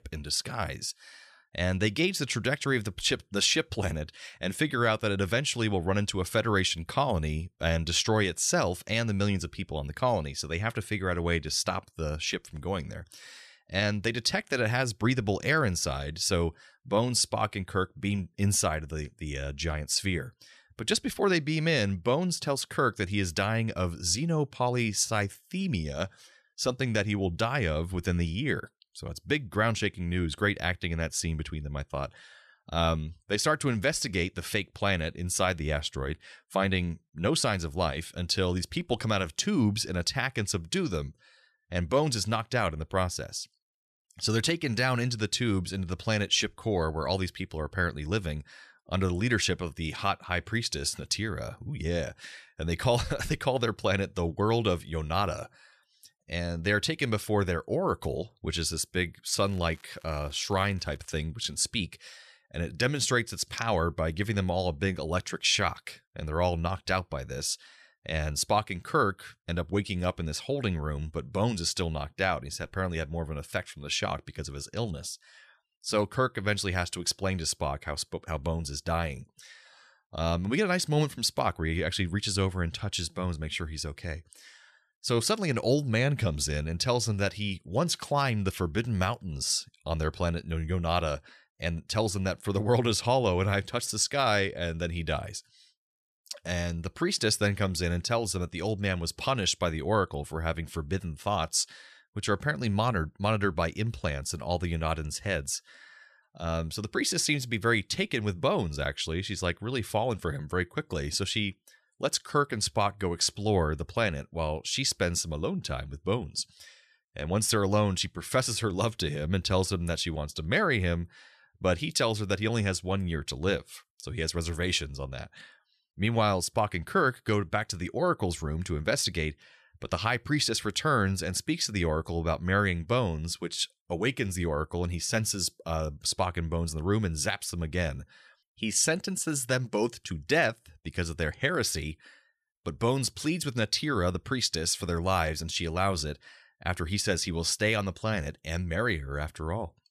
in disguise. And they gauge the trajectory of the ship, the ship planet and figure out that it eventually will run into a Federation colony and destroy itself and the millions of people on the colony. So they have to figure out a way to stop the ship from going there. And they detect that it has breathable air inside. So Bones, Spock, and Kirk beam inside of the, the uh, giant sphere. But just before they beam in, Bones tells Kirk that he is dying of xenopolycythemia, something that he will die of within the year. So it's big ground shaking news, great acting in that scene between them. I thought um, they start to investigate the fake planet inside the asteroid, finding no signs of life until these people come out of tubes and attack and subdue them, and bones is knocked out in the process. So they're taken down into the tubes into the planet ship core, where all these people are apparently living under the leadership of the hot high priestess Natira, oh yeah, and they call they call their planet the world of Yonata. And they're taken before their oracle, which is this big sun like uh, shrine type thing, which can speak. And it demonstrates its power by giving them all a big electric shock. And they're all knocked out by this. And Spock and Kirk end up waking up in this holding room, but Bones is still knocked out. He's apparently had more of an effect from the shock because of his illness. So Kirk eventually has to explain to Spock how Sp- how Bones is dying. Um, and we get a nice moment from Spock where he actually reaches over and touches Bones, make sure he's okay. So suddenly, an old man comes in and tells him that he once climbed the forbidden mountains on their planet Yonada and tells him that for the world is hollow and I've touched the sky, and then he dies. And the priestess then comes in and tells him that the old man was punished by the oracle for having forbidden thoughts, which are apparently monitored by implants in all the Yonadans' heads. Um, so the priestess seems to be very taken with bones, actually. She's like really fallen for him very quickly. So she. Let's Kirk and Spock go explore the planet while she spends some alone time with Bones. And once they're alone, she professes her love to him and tells him that she wants to marry him, but he tells her that he only has one year to live, so he has reservations on that. Meanwhile, Spock and Kirk go back to the Oracle's room to investigate, but the High Priestess returns and speaks to the Oracle about marrying Bones, which awakens the Oracle, and he senses uh, Spock and Bones in the room and zaps them again. He sentences them both to death because of their heresy, but Bones pleads with Natira, the priestess, for their lives, and she allows it after he says he will stay on the planet and marry her after all.